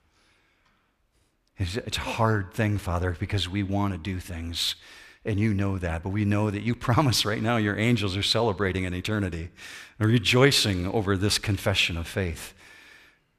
It's a hard thing, Father, because we wanna do things, and you know that, but we know that you promise right now your angels are celebrating in eternity, are rejoicing over this confession of faith.